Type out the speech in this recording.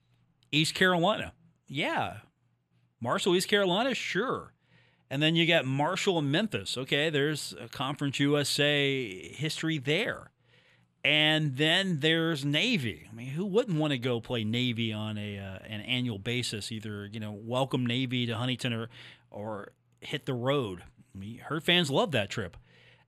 East Carolina? Yeah, Marshall East Carolina, sure. And then you got Marshall and Memphis. Okay, there's a Conference USA history there. And then there's Navy. I mean, who wouldn't want to go play Navy on a uh, an annual basis? Either you know, welcome Navy to Huntington, or or hit the road. I mean, her fans love that trip.